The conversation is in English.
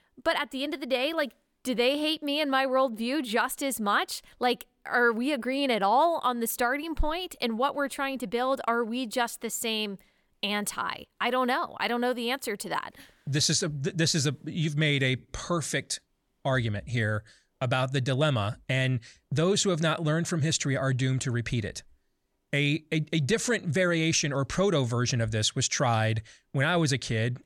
But at the end of the day, like, do they hate me and my worldview just as much? Like are we agreeing at all on the starting point and what we're trying to build? Are we just the same anti? I don't know. I don't know the answer to that. This is a, this is a, you've made a perfect argument here about the dilemma. And those who have not learned from history are doomed to repeat it. A, a, a different variation or proto version of this was tried when I was a kid